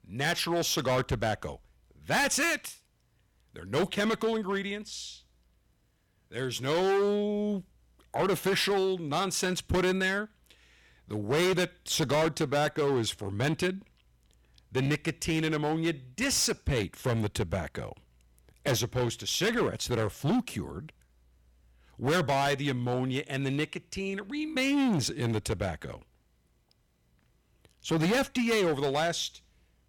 Natural cigar tobacco. That's it. There are no chemical ingredients, there's no artificial nonsense put in there the way that cigar tobacco is fermented the nicotine and ammonia dissipate from the tobacco as opposed to cigarettes that are flu cured whereby the ammonia and the nicotine remains in the tobacco so the fda over the last